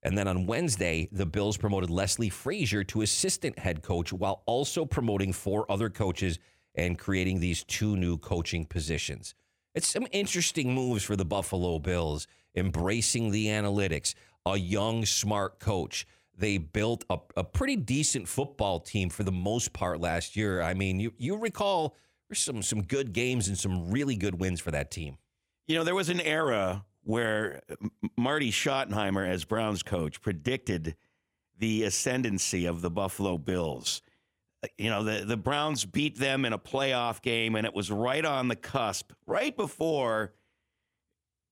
And then on Wednesday, the Bills promoted Leslie Frazier to assistant head coach while also promoting four other coaches and creating these two new coaching positions. It's some interesting moves for the Buffalo Bills, embracing the analytics, a young, smart coach they built a, a pretty decent football team for the most part last year i mean you you recall there's some some good games and some really good wins for that team you know there was an era where marty schottenheimer as browns coach predicted the ascendancy of the buffalo bills you know the the browns beat them in a playoff game and it was right on the cusp right before